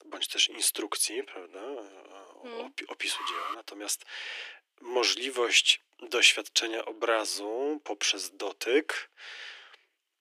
bądź też instrukcji, prawda, o, opisu hmm. dzieła, natomiast możliwość doświadczenia obrazu poprzez dotyk,